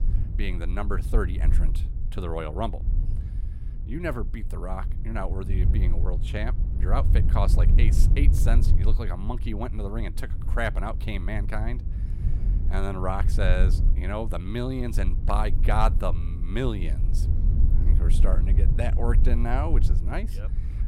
being the number 30 entrant to the Royal Rumble. You never beat the Rock. You're not worthy of being a world champ. Your outfit costs like eight, eight cents. You look like a monkey went into the ring and took a crap and out came mankind. And then Rock says, you know, the millions, and by God, the millions. I think we're starting to get that worked in now, which is nice.